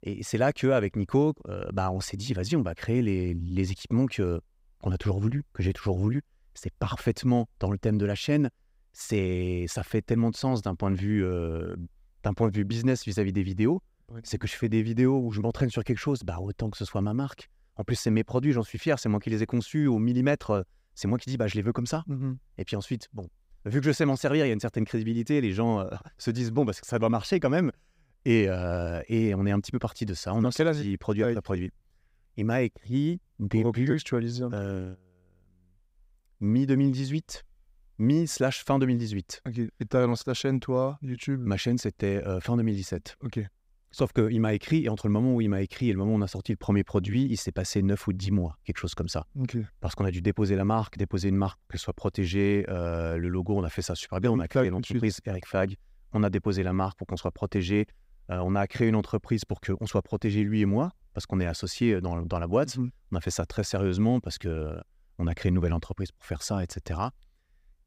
et c'est là que avec Nico euh, bah on s'est dit vas-y on va créer les, les équipements que qu'on a toujours voulu que j'ai toujours voulu c'est parfaitement dans le thème de la chaîne. C'est... ça fait tellement de sens d'un point de vue, euh... point de vue business vis-à-vis des vidéos. Oui. C'est que je fais des vidéos où je m'entraîne sur quelque chose. Bah autant que ce soit ma marque. En plus c'est mes produits, j'en suis fier. C'est moi qui les ai conçus au millimètre. C'est moi qui dis bah je les veux comme ça. Mm-hmm. Et puis ensuite bon, vu que je sais m'en servir, il y a une certaine crédibilité. Les gens euh, se disent bon parce bah, que ça doit marcher quand même. Et, euh, et on est un petit peu parti de ça. On a en fait, produit la produit Il m'a écrit des. Mi 2018. Mi slash fin 2018. Okay. Et t'as lancé ta chaîne, toi, YouTube Ma chaîne, c'était euh, fin 2017. Ok. Sauf qu'il m'a écrit et entre le moment où il m'a écrit et le moment où on a sorti le premier produit, il s'est passé 9 ou 10 mois. Quelque chose comme ça. Okay. Parce qu'on a dû déposer la marque, déposer une marque qu'elle soit protégée. Euh, le logo, on a fait ça super bien. On oh, a créé flag, l'entreprise Eric Fag. On a déposé la marque pour qu'on soit protégé. Euh, on a créé une entreprise pour qu'on soit protégé, lui et moi, parce qu'on est associés dans, dans la boîte. Mm-hmm. On a fait ça très sérieusement parce que on a créé une nouvelle entreprise pour faire ça, etc.